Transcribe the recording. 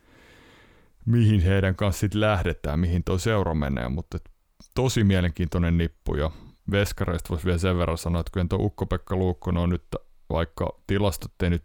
mihin heidän kanssa lähdetään, mihin tuo seura menee, mutta tosi mielenkiintoinen nippu ja Veskareista voisi vielä sen verran sanoa, että kun tuo Ukko-Pekka Luukko, on no nyt vaikka tilastot ei nyt